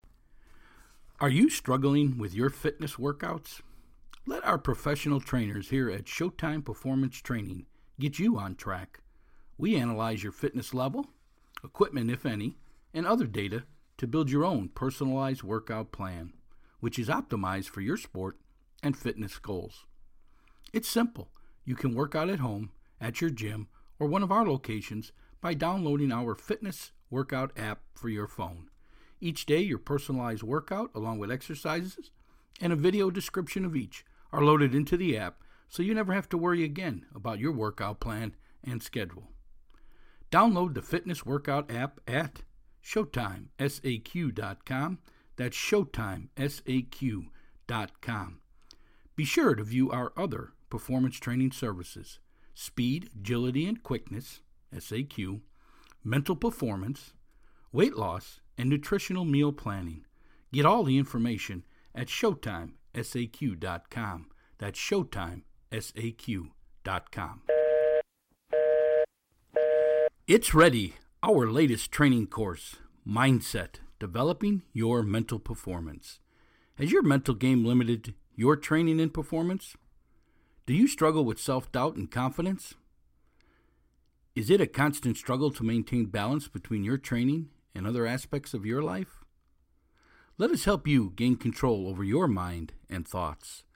Are you struggling with your fitness workouts? Let our professional trainers here at Showtime Performance Training get you on track. We analyze your fitness level, equipment, if any, and other data to build your own personalized workout plan, which is optimized for your sport and fitness goals. It's simple. You can work out at home, at your gym, or one of our locations by downloading our Fitness Workout app for your phone. Each day, your personalized workout, along with exercises and a video description of each, are loaded into the app so you never have to worry again about your workout plan and schedule. Download the Fitness Workout app at ShowtimeSAQ.com. That's ShowtimeSAQ.com. Be sure to view our other Performance training services speed, agility, and quickness, SAQ, mental performance, weight loss, and nutritional meal planning. Get all the information at ShowtimeSAQ.com. That's ShowtimeSAQ.com. It's ready! Our latest training course Mindset Developing Your Mental Performance. Has your mental game limited your training and performance? Do you struggle with self-doubt and confidence? Is it a constant struggle to maintain balance between your training and other aspects of your life? Let us help you gain control over your mind and thoughts.